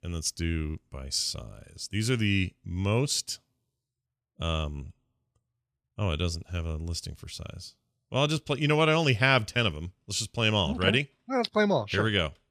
and let's do by size. These are the most. um Oh, it doesn't have a listing for size. Well, I'll just play. You know what? I only have 10 of them. Let's just play them all. Okay. Ready? All right, let's play them all. Here sure. we go.